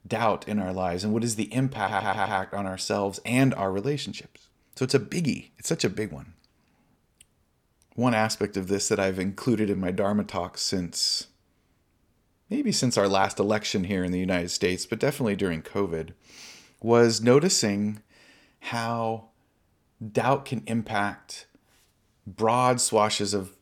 doubt in our lives? And what is the impact on ourselves and our relationships? So it's a biggie. It's such a big one. One aspect of this that I've included in my Dharma talk since maybe since our last election here in the United States but definitely during covid was noticing how doubt can impact broad swashes of